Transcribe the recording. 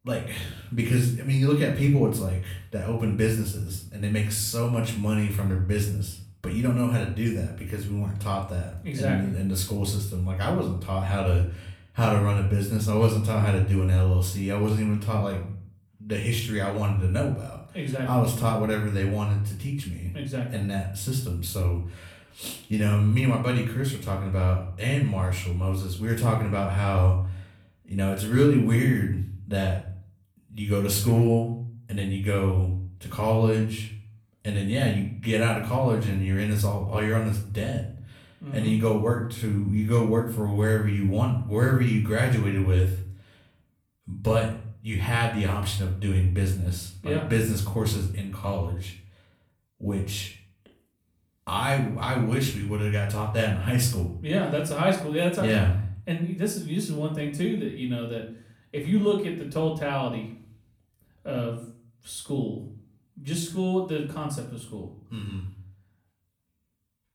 like because i mean you look at people it's like that open businesses and they make so much money from their business but you don't know how to do that because we weren't taught that exactly in the, in the school system like i wasn't taught how to how to run a business i wasn't taught how to do an llc i wasn't even taught like the history i wanted to know about exactly i was taught whatever they wanted to teach me exactly in that system so you know, me and my buddy Chris were talking about and Marshall Moses. We were talking about how, you know, it's really weird that you go to school and then you go to college, and then yeah, you get out of college and you're in this all. All you're on this debt, mm-hmm. and then you go work to you go work for wherever you want, wherever you graduated with. But you have the option of doing business, like yeah. business courses in college, which. I, I wish we would have got taught that in high school, yeah, that's a high school, yeah that's yeah, high school. and this is this is one thing too that you know that if you look at the totality of school, just school the concept of school mm-hmm.